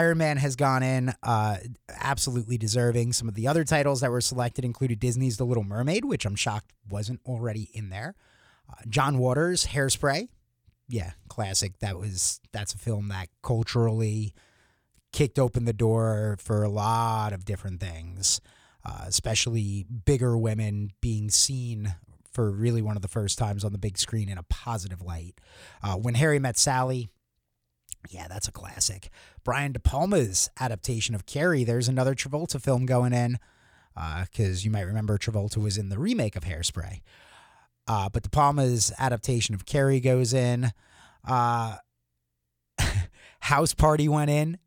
Iron Man has gone in uh, absolutely deserving. Some of the other titles that were selected included Disney's The Little Mermaid, which I'm shocked wasn't already in there. Uh, John Waters' Hairspray, yeah, classic. That was that's a film that culturally kicked open the door for a lot of different things, uh, especially bigger women being seen for really one of the first times on the big screen in a positive light. Uh, when Harry Met Sally, yeah, that's a classic. Brian De Palma's adaptation of Carrie. There's another Travolta film going in, because uh, you might remember Travolta was in the remake of Hairspray. Uh, but the Palma's adaptation of Carrie goes in. Uh, House Party went in,